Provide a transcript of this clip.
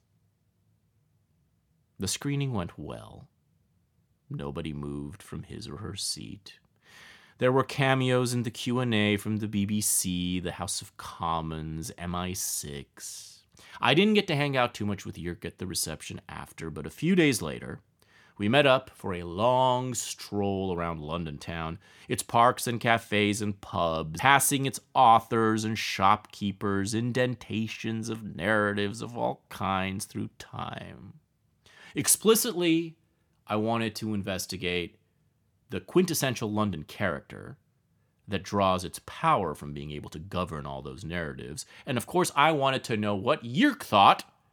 The screening went well. Nobody moved from his or her seat. There were cameos in the Q&A from the BBC, The House of Commons, MI6. I didn't get to hang out too much with Yerk at the reception after, but a few days later, we met up for a long stroll around London town, its parks and cafes and pubs, passing its authors and shopkeepers, indentations of narratives of all kinds through time. Explicitly, I wanted to investigate the quintessential London character that draws its power from being able to govern all those narratives. And of course, I wanted to know what Yirk thought